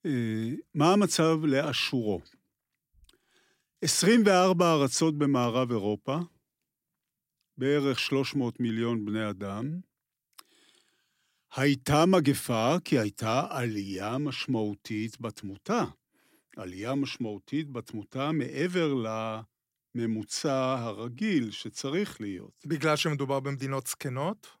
מה המצב לאשורו? 24 ארצות במערב אירופה, בערך 300 מיליון בני אדם, הייתה מגפה כי הייתה עלייה משמעותית בתמותה. עלייה משמעותית בתמותה מעבר לממוצע הרגיל שצריך להיות. בגלל שמדובר במדינות זקנות?